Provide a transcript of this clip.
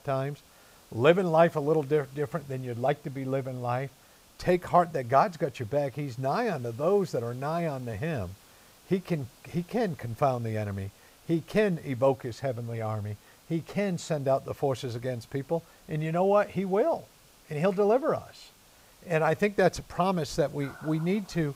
times Living life a little diff- different than you'd like to be living life. Take heart that God's got your back. He's nigh unto those that are nigh unto Him. He can He can confound the enemy. He can evoke His heavenly army. He can send out the forces against people. And you know what? He will, and He'll deliver us. And I think that's a promise that we we need to uh,